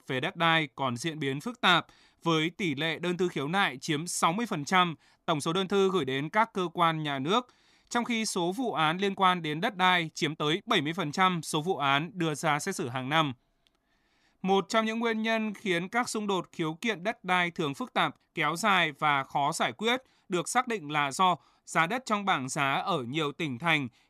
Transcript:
về đất đai còn diễn biến phức tạp, với tỷ lệ đơn thư khiếu nại chiếm 60% tổng số đơn thư gửi đến các cơ quan nhà nước, trong khi số vụ án liên quan đến đất đai chiếm tới 70% số vụ án đưa ra xét xử hàng năm. Một trong những nguyên nhân khiến các xung đột khiếu kiện đất đai thường phức tạp, kéo dài và khó giải quyết được xác định là do giá đất trong bảng giá ở nhiều tỉnh thành